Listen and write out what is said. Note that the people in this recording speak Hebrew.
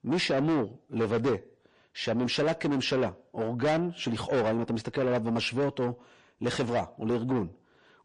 מי שאמור לוודא שהממשלה כממשלה, אורגן שלכאורה, של אם אתה מסתכל עליו ומשווה אותו לחברה או לארגון,